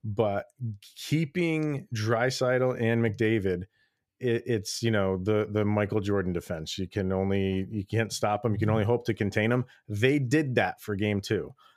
but keeping Drycidadal and McDavid, it's you know the the Michael Jordan defense you can only you can't stop them you can only hope to contain them they did that for game two